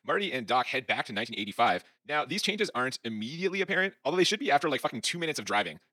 Marty and Doc head back to 1985. Now, these changes aren't immediately apparent, although they should be after like fucking two minutes of driving.